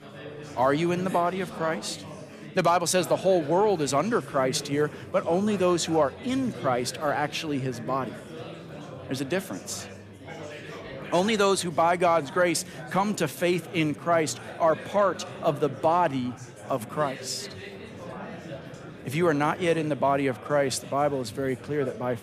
Are you in the body of Christ? The Bible says the whole world is under Christ here, but only those who are in Christ are actually his body. There's a difference. Only those who, by God's grace, come to faith in Christ are part of the body of Christ. If you are not yet in the body of Christ, the Bible is very clear that by